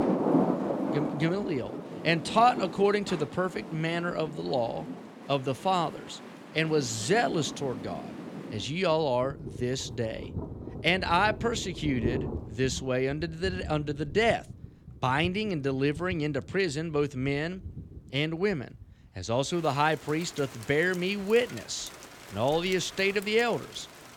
Gamaliel, and taught according to the perfect manner of the law of the fathers, and was zealous toward God, as ye all are this day. And I persecuted this way unto under the, under the death, binding and delivering into prison both men and women, as also the high priest doth bear me witness, and all the estate of the elders.